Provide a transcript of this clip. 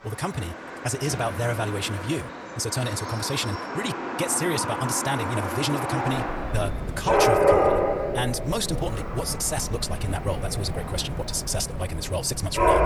or the company as it is about their evaluation of you. And so, turn it into a conversation and really get serious about understanding, you know, the vision of the company, the, the culture of the company. And most importantly, what success looks like in that role? That's always a great question. What does success look like in this role six months from now,